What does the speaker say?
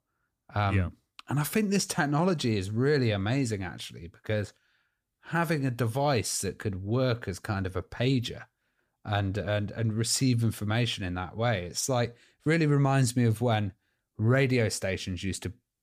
um, yeah. and i think this technology is really amazing actually because having a device that could work as kind of a pager and and and receive information in that way it's like really reminds me of when radio stations used to